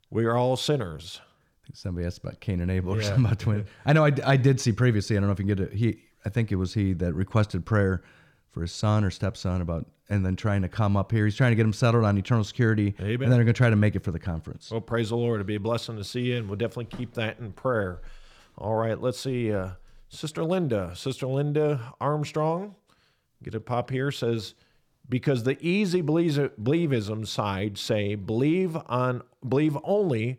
we are all sinners. Somebody asked about Cain and Abel yeah. or something about twin. I know I I did see previously. I don't know if you can get it. He I think it was he that requested prayer for his son or stepson about and then trying to come up here. He's trying to get him settled on eternal security, Amen. and then they are going to try to make it for the conference. Well, praise the Lord It to be a blessing to see you, and we'll definitely keep that in prayer. All right, let's see, uh, Sister Linda, Sister Linda Armstrong, get it pop here says because the easy believism side say believe on believe only